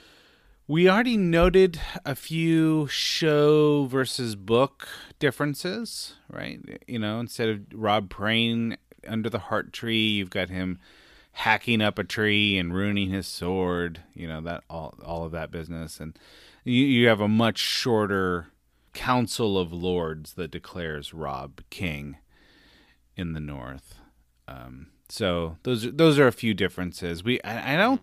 we already noted a few show versus book differences, right you know instead of Rob praying under the heart tree, you've got him hacking up a tree and ruining his sword you know that all all of that business and you you have a much shorter council of lords that declares Rob King in the north um so those those are a few differences. We I don't